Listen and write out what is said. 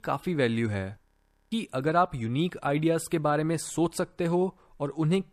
काफी वैल्यू है क्योंकि अगर आप यूनिक आइडियाज के बारे में सोच सकते हो और उन्हें